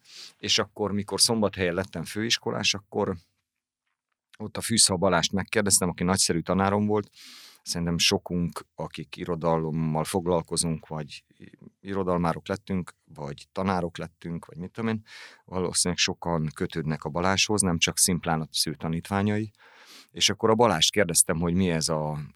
és akkor, mikor szombathelyen lettem főiskolás, akkor ott a Fűszabalást megkérdeztem, aki nagyszerű tanárom volt. Szerintem sokunk, akik irodalommal foglalkozunk, vagy irodalmárok lettünk, vagy tanárok lettünk, vagy mit tudom én, valószínűleg sokan kötődnek a Baláshoz, nem csak szimplán a tanítványai. És akkor a Balást kérdeztem, hogy mi ez a